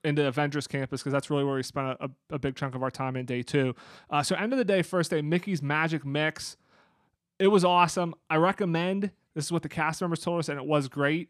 into Avengers Campus because that's really where we spent a, a big chunk of our time in day two. Uh, so, end of the day, first day, Mickey's Magic Mix. It was awesome. I recommend this is what the cast members told us, and it was great.